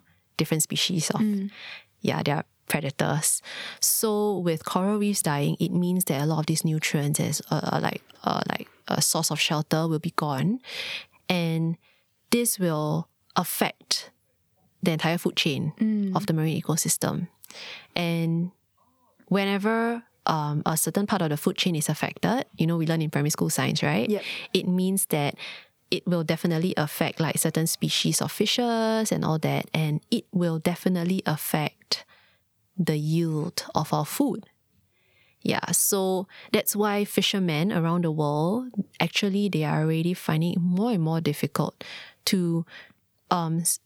different species of mm. yeah their predators. So with coral reefs dying, it means that a lot of these nutrients as uh, like uh, like a source of shelter will be gone and this will affect. The entire food chain mm. of the marine ecosystem, and whenever um, a certain part of the food chain is affected, you know we learn in primary school science, right? Yeah, it means that it will definitely affect like certain species of fishes and all that, and it will definitely affect the yield of our food. Yeah, so that's why fishermen around the world actually they are already finding it more and more difficult to um